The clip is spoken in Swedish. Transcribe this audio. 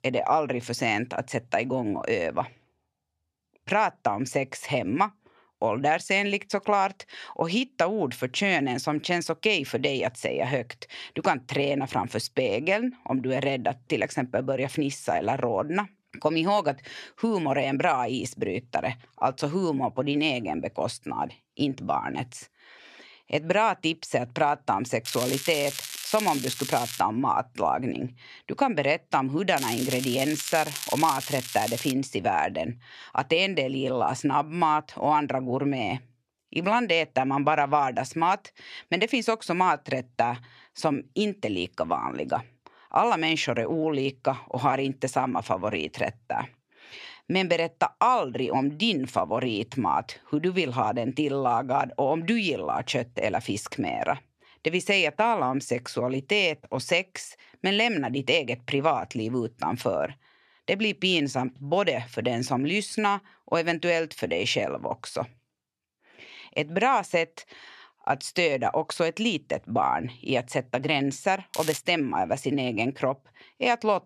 är det aldrig för sent att sätta igång och öva. Prata om sex hemma. Där senligt såklart. Och hitta ord för könen som känns okej okay för dig att säga högt. Du kan träna framför spegeln om du är rädd att till exempel börja fnissa eller rådna. Kom ihåg att humor är en bra isbrytare. Alltså humor på din egen bekostnad, inte barnets. Ett bra tips är att prata om sexualitet som om du skulle prata om matlagning. Du kan berätta om ingredienser och maträtter det finns i världen. Att en del gillar snabbmat och andra gourmet. Ibland äter man bara vardagsmat, men det finns också maträtter som inte är lika vanliga. Alla människor är olika och har inte samma favoriträtter. Men berätta aldrig om din favoritmat, hur du vill ha den tillagad och om du gillar kött eller fisk mera. Det vill säga, tala om sexualitet och sex men lämna ditt eget privatliv utanför. Det blir pinsamt både för den som lyssnar och eventuellt för dig själv också. Ett bra sätt att stödja också ett litet barn i att sätta gränser och bestämma över sin egen kropp, är att